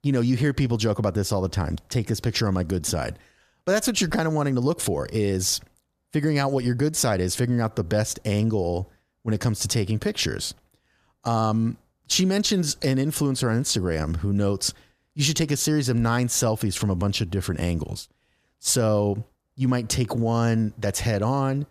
you know, you hear people joke about this all the time, take this picture on my good side. But that's what you're kind of wanting to look for is figuring out what your good side is, figuring out the best angle when it comes to taking pictures. Um she mentions an influencer on instagram who notes you should take a series of nine selfies from a bunch of different angles so you might take one that's head on